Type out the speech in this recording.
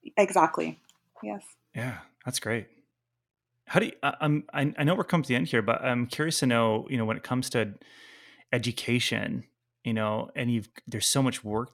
Exactly. Yes. Yeah. That's great. How do you, I, I'm I know we're coming to the end here, but I'm curious to know. You know, when it comes to education, you know, and you've there's so much work